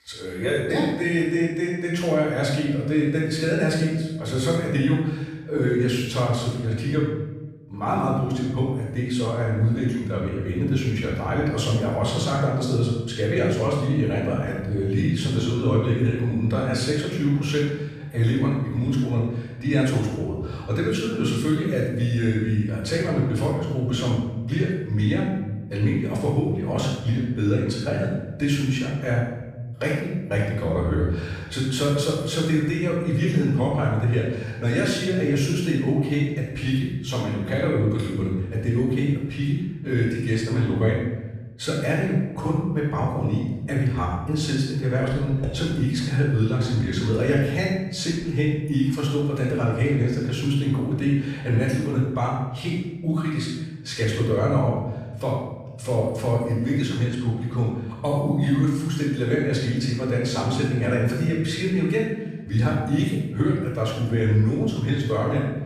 Det, ja. det, det, det, det, det tror jeg er sket, og det, den, skaden er sket. Altså sådan er det jo. Jeg, tager, jeg kigger meget, meget positivt på, at det så er en udvikling, der er ved at vende. Det synes jeg er dejligt. Og som jeg også har sagt andre steder, så skal vi altså også lige erindre, at lige som det ser ud i øjeblikket her i kommunen, der er 26 procent af eleverne i kommuneskolerne, de er tosproget. Og det betyder jo selvfølgelig, at vi, vi taler om et befolkningsgruppe, som bliver mere almindeligt, og forhåbentlig også bliver bedre integreret. Det synes jeg er rigtig, rigtig godt at høre. Så, så, så, så det er jo det, jeg jo i virkeligheden påpeger med det her. Når jeg siger, at jeg synes, det er okay at pikke, som man jo kalder det ude på klubberne, at det er okay at pikke øh, de gæster, man lukker ind, så er det jo kun med baggrund i, at vi har en selvstændig erhvervslivende, som ikke skal have ødelagt sin virksomhed. Og jeg kan simpelthen ikke forstå, hvordan det radikale venstre kan synes, det er en god idé, at natklubberne bare helt ukritisk skal slå dørene op for for, for, et hvilket som helst publikum, og u- i øvrigt fuldstændig lade være med at skille til, hvordan sammensætningen er derinde. Fordi jeg siger det jo igen, vi har ikke hørt, at der skulle være nogen som helst dørmænd,